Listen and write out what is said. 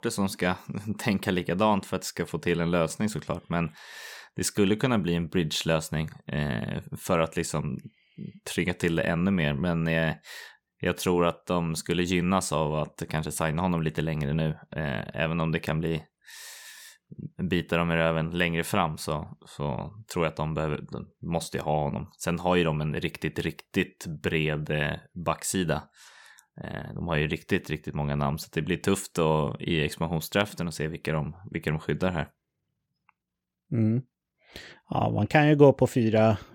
som ska tänka likadant för att det ska få till en lösning såklart. Men det skulle kunna bli en bridge lösning för att liksom Trygga till det ännu mer. Men eh, jag tror att de skulle gynnas av att kanske signa honom lite längre nu. Eh, även om det kan bli bitar av dem i längre fram så, så tror jag att de, behöver, de måste ha honom. Sen har ju de en riktigt, riktigt bred eh, backsida. Eh, de har ju riktigt, riktigt många namn så att det blir tufft då, i expansionstraften att se vilka de, vilka de skyddar här. Mm. Ja, man kan ju gå på fyra,